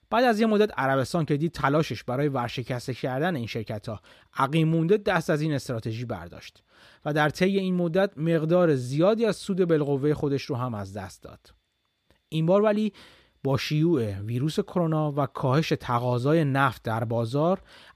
بعد از یه مدت عربستان که دید تلاشش برای ورشکسته کردن این شرکت ها عقیم دست از این استراتژی برداشت و در طی این مدت مقدار زیادی از سود بالقوه خودش رو هم از دست داد این بار ولی با شیوع ویروس کرونا و کاهش تقاضای نفت در بازار